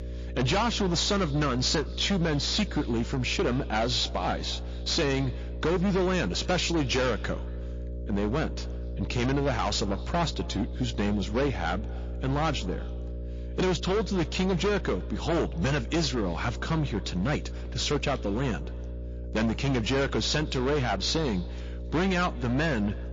And Joshua the son of Nun sent two men secretly from Shittim as spies, saying, Go view the land, especially Jericho. And they went and came into the house of a prostitute whose name was Rahab and lodged there. And it was told to the king of Jericho, Behold, men of Israel have come here tonight to search out the land. Then the king of Jericho sent to Rahab, saying, bring out the men